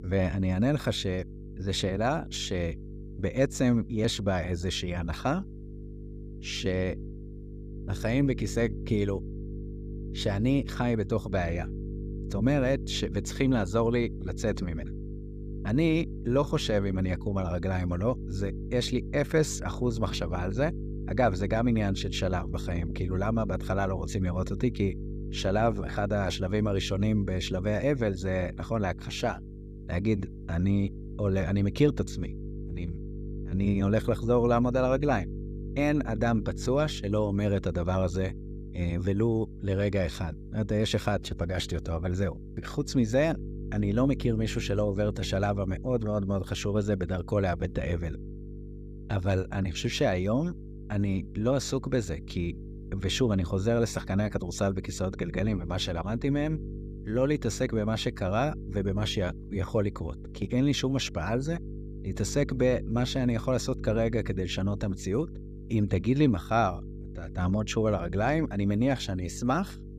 ואני אענה לך שזו שאלה שבעצם יש בה איזושהי הנחה שהחיים בכיסא כאילו, שאני חי בתוך בעיה, זאת אומרת, ש... וצריכים לעזור לי לצאת ממנה. אני לא חושב אם אני אקום על הרגליים או לא, זה... יש לי 0% מחשבה על זה. אגב, זה גם עניין של שלב בחיים, כאילו, למה בהתחלה לא רוצים לראות אותי? כי... שלב, אחד השלבים הראשונים בשלבי האבל, זה נכון להכחשה, להגיד, אני, עולה, אני מכיר את עצמי, אני, אני הולך לחזור לעמוד על הרגליים. אין אדם פצוע שלא אומר את הדבר הזה, ולו לרגע אחד. אתה, יש אחד שפגשתי אותו, אבל זהו. חוץ מזה, אני לא מכיר מישהו שלא עובר את השלב המאוד מאוד מאוד חשוב הזה בדרכו לאבד את האבל. אבל אני חושב שהיום אני לא עסוק בזה, כי... ושוב, אני חוזר לשחקני הכדורסל בכיסאות גלגלים ומה שלמדתי מהם, לא להתעסק במה שקרה ובמה שיכול לקרות. כי אין לי שום השפעה על זה, להתעסק במה שאני יכול לעשות כרגע כדי לשנות את המציאות. אם תגיד לי מחר, אתה תעמוד שוב על הרגליים, אני מניח שאני אשמח,